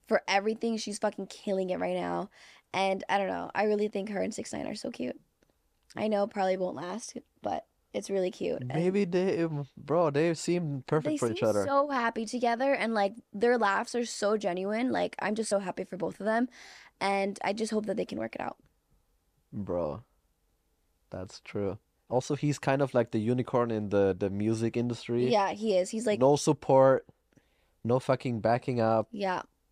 for everything she's fucking killing it right now. And I don't know. I really think her and six nine are so cute. I know it probably won't last, but it's really cute maybe and... they bro they seem perfect they for seem each other so happy together and like their laughs are so genuine like i'm just so happy for both of them and i just hope that they can work it out bro that's true also he's kind of like the unicorn in the, the music industry yeah he is he's like no support no fucking backing up yeah